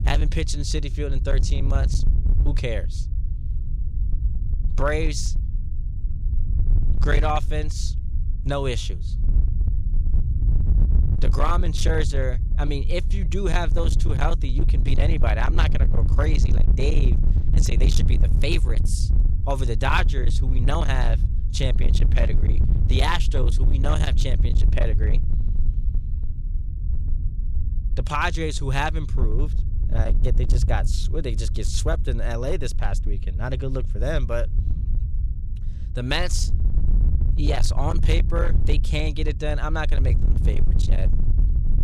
Haven't pitched in the City Field in 13 months, who cares? Braves, great offense, no issues. DeGrom and Scherzer, I mean, if you do have those two healthy, you can beat anybody. I'm not going to go crazy like Dave and say they should be the favorites. Over the Dodgers, who we know have championship pedigree, the Astros, who we know have championship pedigree, the Padres, who have improved, and I get they just got well, they just get swept in LA this past weekend, not a good look for them. But the Mets, yes, on paper they can get it done. I'm not going to make them the favorites yet.